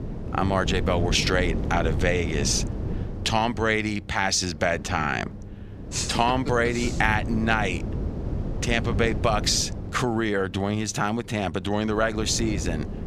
I'm RJ Bell. We're straight out of Vegas. Tom Brady passes bedtime. Tom Brady at night. Tampa Bay Bucks. Career during his time with Tampa during the regular season,